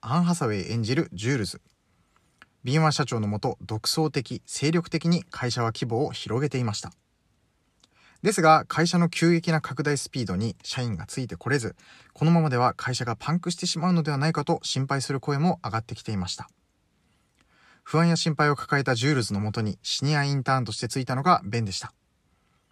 アンハサウェイ演じるジュールズビンマ社長の下独創的精力的に会社は規模を広げていましたですが会社の急激な拡大スピードに社員がついてこれずこのままでは会社がパンクしてしまうのではないかと心配する声も上がってきていました不安や心配を抱えたジュールズのもとにシニアインターンとしてついたのがベンでした